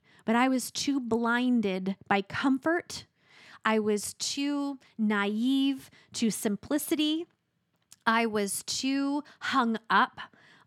but I was too blinded by comfort. I was too naive to simplicity. I was too hung up